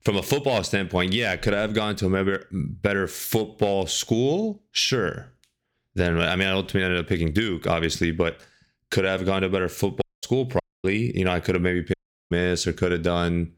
from a football standpoint yeah could i have gone to a maybe better football school sure then i mean ultimately i ultimately ended up picking duke obviously but could i have gone to a better football school probably you know i could have maybe picked miss or could have done